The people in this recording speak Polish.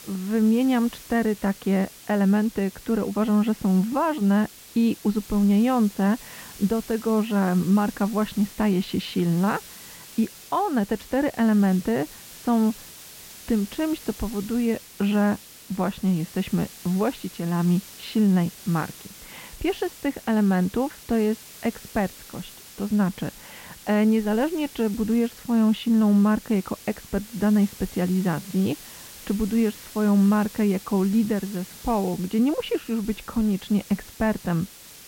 wymieniam cztery takie elementy, które uważam, że są ważne. I uzupełniające do tego, że marka właśnie staje się silna, i one te cztery elementy są tym czymś, co powoduje, że właśnie jesteśmy właścicielami silnej marki. Pierwszy z tych elementów to jest eksperckość, to znaczy, niezależnie czy budujesz swoją silną markę jako ekspert danej specjalizacji czy budujesz swoją markę jako lider zespołu, gdzie nie musisz już być koniecznie ekspertem